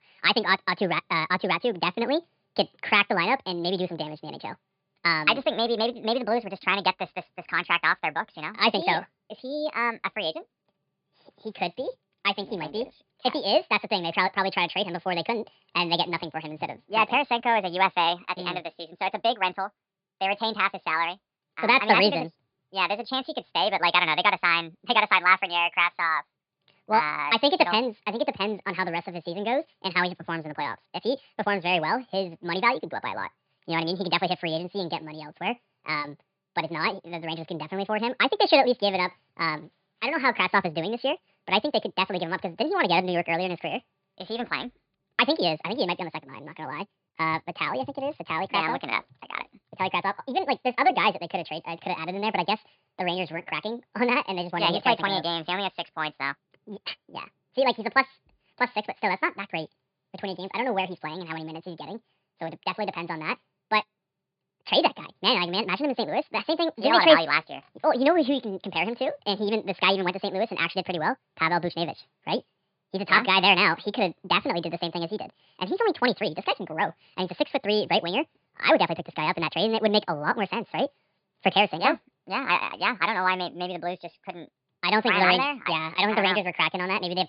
i think At- Atu, Ra- uh, Atu ratu definitely could crack the lineup and maybe do some damage in the nhl um, i just think maybe maybe maybe the blues were just trying to get this this this contract off their books you know i is think he, so is he um a free agent he, he could be i think, I think he might Rangers. be yeah. if he is that's the thing they probably try to trade him before they couldn't and they get nothing for him instead of yeah. Something. Tarasenko is a UFA at the mm. end of this season, so it's a big rental. They retained half his salary, so uh, that's I mean, the I reason. Think there's ch- yeah, there's a chance he could stay, but like I don't know, they got to sign. They got to sign Lafreniere, off Well, uh, I think Chittles. it depends. I think it depends on how the rest of his season goes and how he performs in the playoffs. If he performs very well, his money value could go up by a lot. You know what I mean? He could definitely hit free agency and get money elsewhere. Um, but if not, the, the Rangers can definitely afford him. I think they should at least give it up. Um, I don't know how Krasov is doing this year, but I think they could definitely give him up because didn't he want to get out of New York earlier in his career? Is he even playing? I think he is. I think he might be on the second line. I'm not going to lie. Uh, Vitali, I think it is. Vitaly Krasov. Yeah, I'm looking it up. I got it up even like there's other guys that they could have trade, uh, could have added in there, but I guess the Rangers weren't cracking on that, and they just wanted. Yeah, he's played twenty eight games. Over. He only has six points though. Yeah. yeah, see, like he's a plus, plus six, but still, that's not that great for twenty eight games. I don't know where he's playing and how many minutes he's getting, so it de- definitely depends on that, but trade that guy man like man imagine him in st louis that same thing he didn't had they a lot trade of value last year well you know who you can compare him to and he even this guy even went to st louis and actually did pretty well pavel buchnevich right he's a top yeah. guy there now he could have definitely did the same thing as he did and he's only 23 this guy can grow and he's a six foot three right winger i would definitely pick this guy up in that trade and it would make a lot more sense right for Tarasenko. yeah yeah I, I yeah i don't know why maybe, maybe the blues just couldn't i don't think the rangers yeah i don't think I don't the rangers know. were cracking on that maybe they have